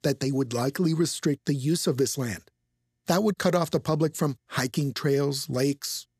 that they would likely restrict the use of this land. That would cut off the public from hiking trails, lakes,